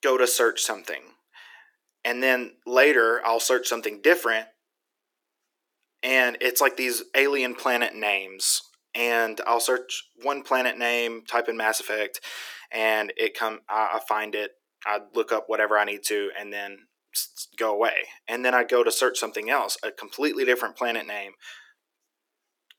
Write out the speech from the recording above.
go to search something and then later i'll search something different and it's like these alien planet names and i'll search one planet name type in mass effect and it come i find it i look up whatever i need to and then go away and then i go to search something else a completely different planet name